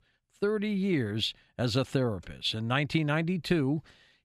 30 years as a therapist in 1992